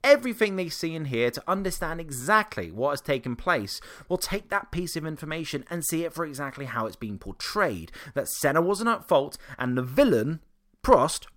Everything they see in here to understand exactly what has taken place. will take that piece of information and see it for exactly how it's being portrayed. That Senna wasn't at fault, and the villain, Prost,